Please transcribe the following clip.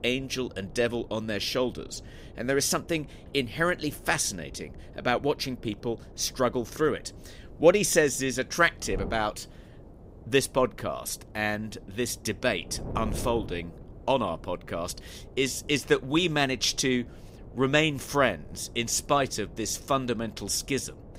angel and devil on their shoulders. And there is something inherently fascinating about watching people struggle through it. What he says is attractive about this podcast and this debate unfolding on our podcast is, is that we manage to remain friends in spite of this fundamental schism